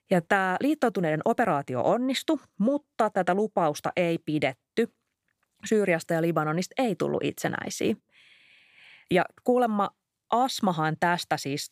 Ja tämä liittoutuneiden operaatio onnistui, mutta tätä lupausta ei pidetty. Syyriasta ja Libanonista ei tullut itsenäisiä. Ja kuulemma Asmahan tästä siis